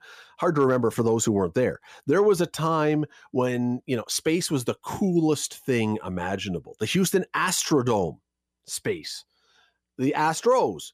hard to remember for those who weren't there. There was a time when, you know, space was the coolest thing imaginable. The Houston Astrodome, space. The Astros,